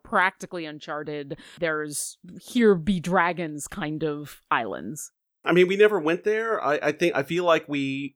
practically uncharted. There's here be dragons kind of islands. I mean, we never went there. I, I think I feel like we